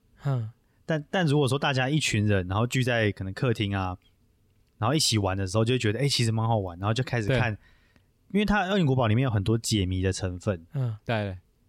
，但但如果说大家一群人，然后聚在可能客厅啊，然后一起玩的时候，就會觉得哎、欸，其实蛮好玩，然后就开始看。因为它《恶灵古堡》里面有很多解谜的成分，嗯，对